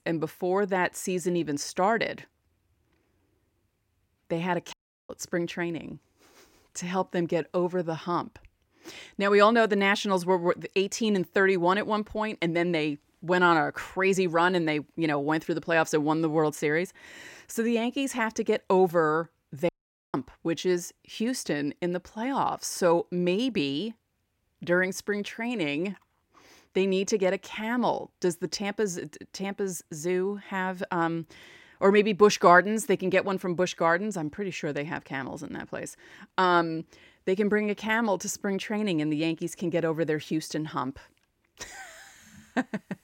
And before that season even started, they had a camel at spring training. To help them get over the hump. Now we all know the Nationals were 18 and 31 at one point, and then they went on a crazy run and they, you know, went through the playoffs and won the World Series. So the Yankees have to get over their hump, which is Houston in the playoffs. So maybe during spring training, they need to get a camel. Does the Tampa's Tampa's Zoo have? Um, or maybe Bush Gardens. They can get one from Bush Gardens. I'm pretty sure they have camels in that place. Um, they can bring a camel to spring training, and the Yankees can get over their Houston hump.